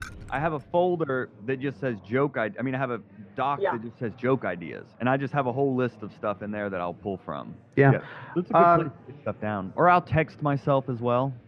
I have a folder that just says joke. Id- I mean, I have a doc yeah. that just says joke ideas, and I just have a whole list of stuff in there that I'll pull from. Yeah. yeah. That's a good uh, place to get stuff down. Or I'll text myself as well.